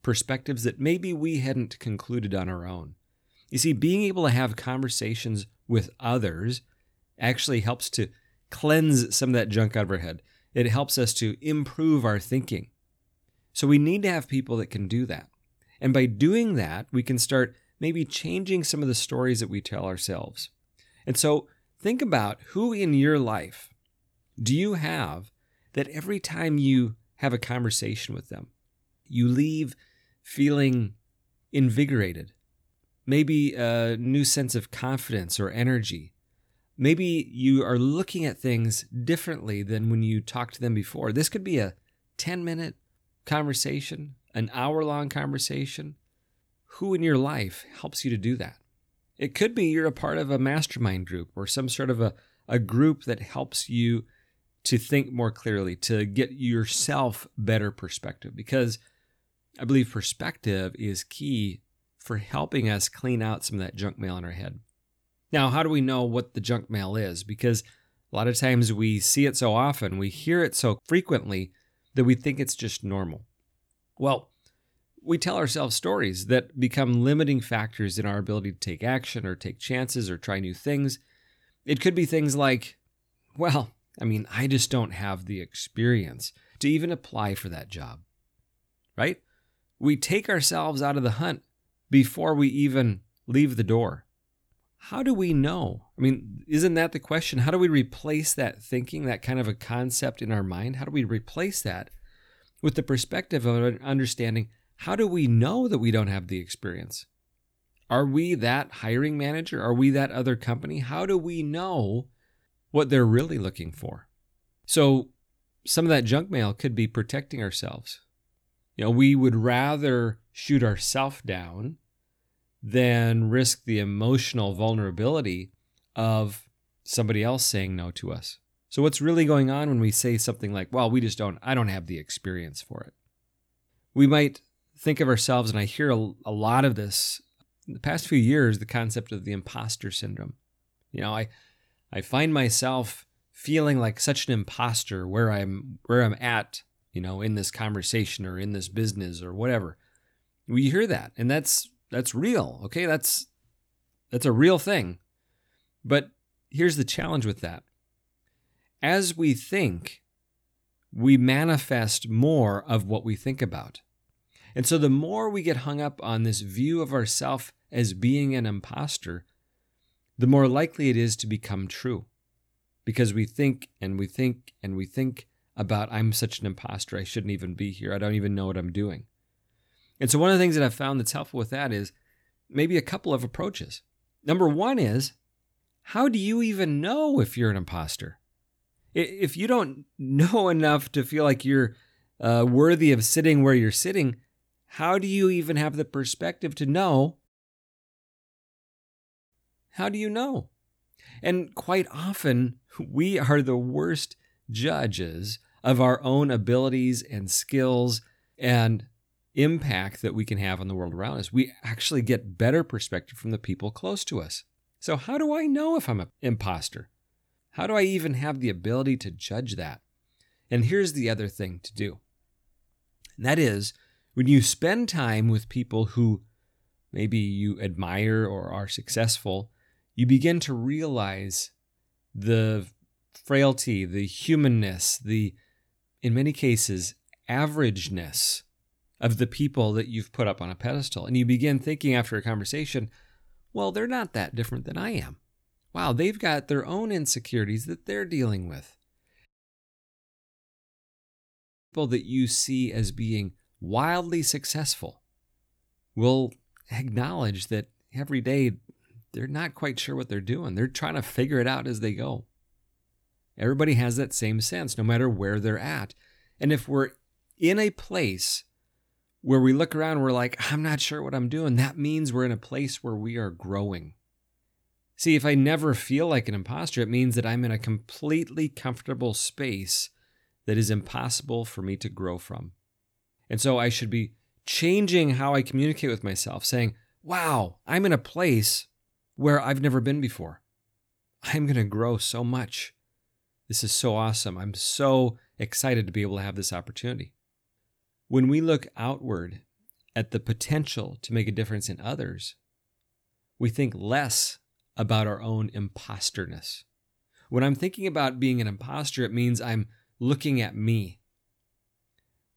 Perspectives that maybe we hadn't concluded on our own. You see, being able to have conversations with others actually helps to cleanse some of that junk out of our head. It helps us to improve our thinking. So we need to have people that can do that. And by doing that, we can start maybe changing some of the stories that we tell ourselves. And so think about who in your life do you have that every time you have a conversation with them, you leave feeling invigorated maybe a new sense of confidence or energy maybe you are looking at things differently than when you talked to them before this could be a 10 minute conversation an hour long conversation who in your life helps you to do that it could be you're a part of a mastermind group or some sort of a, a group that helps you to think more clearly to get yourself better perspective because I believe perspective is key for helping us clean out some of that junk mail in our head. Now, how do we know what the junk mail is? Because a lot of times we see it so often, we hear it so frequently that we think it's just normal. Well, we tell ourselves stories that become limiting factors in our ability to take action or take chances or try new things. It could be things like, well, I mean, I just don't have the experience to even apply for that job, right? We take ourselves out of the hunt before we even leave the door. How do we know? I mean, isn't that the question? How do we replace that thinking, that kind of a concept in our mind? How do we replace that with the perspective of understanding how do we know that we don't have the experience? Are we that hiring manager? Are we that other company? How do we know what they're really looking for? So, some of that junk mail could be protecting ourselves you know we would rather shoot ourselves down than risk the emotional vulnerability of somebody else saying no to us so what's really going on when we say something like well we just don't i don't have the experience for it we might think of ourselves and i hear a, a lot of this in the past few years the concept of the imposter syndrome you know i i find myself feeling like such an imposter where i'm where i'm at you know, in this conversation or in this business or whatever. We hear that, and that's that's real. Okay, that's that's a real thing. But here's the challenge with that. As we think, we manifest more of what we think about. And so the more we get hung up on this view of ourself as being an imposter, the more likely it is to become true. Because we think and we think and we think. About, I'm such an impostor. I shouldn't even be here. I don't even know what I'm doing. And so, one of the things that I've found that's helpful with that is maybe a couple of approaches. Number one is how do you even know if you're an imposter? If you don't know enough to feel like you're uh, worthy of sitting where you're sitting, how do you even have the perspective to know How do you know? And quite often, we are the worst judges. Of our own abilities and skills and impact that we can have on the world around us, we actually get better perspective from the people close to us. So, how do I know if I'm an imposter? How do I even have the ability to judge that? And here's the other thing to do. And that is when you spend time with people who maybe you admire or are successful, you begin to realize the frailty, the humanness, the in many cases averageness of the people that you've put up on a pedestal and you begin thinking after a conversation well they're not that different than i am wow they've got their own insecurities that they're dealing with people that you see as being wildly successful will acknowledge that every day they're not quite sure what they're doing they're trying to figure it out as they go Everybody has that same sense no matter where they're at. And if we're in a place where we look around, and we're like, I'm not sure what I'm doing. That means we're in a place where we are growing. See, if I never feel like an imposter, it means that I'm in a completely comfortable space that is impossible for me to grow from. And so I should be changing how I communicate with myself, saying, Wow, I'm in a place where I've never been before. I'm going to grow so much. This is so awesome. I'm so excited to be able to have this opportunity. When we look outward at the potential to make a difference in others, we think less about our own imposterness. When I'm thinking about being an imposter, it means I'm looking at me.